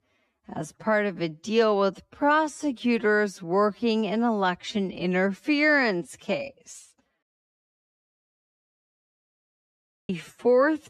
as part of a deal with prosecutors working an election interference case. the fourth